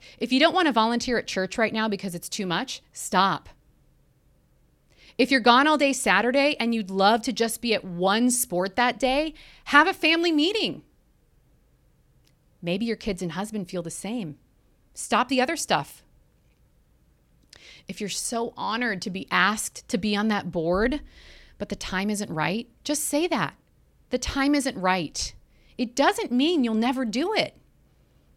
if you don't want to volunteer at church right now because it's too much stop if you're gone all day saturday and you'd love to just be at one sport that day have a family meeting Maybe your kids and husband feel the same. Stop the other stuff. If you're so honored to be asked to be on that board, but the time isn't right, just say that. The time isn't right. It doesn't mean you'll never do it.